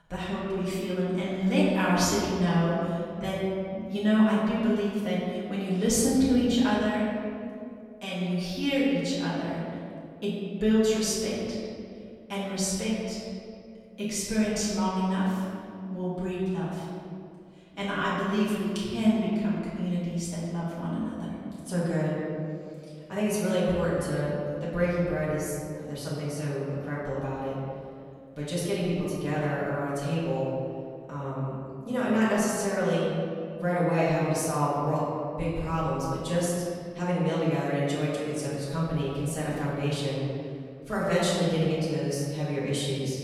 the hope we feel and, and let our city know that, you know, I do believe that when you listen to each other and you hear each other, it builds respect. And respect experienced long enough will breed love. And I believe we can become communities that love one another It's so good I think it's really important to the breaking bread is there's something so incredible about it but just getting people together around a table um, you know and not necessarily right away having to solve world big problems but just having a meal together and enjoy each other's company can set a foundation for eventually getting into those heavier issues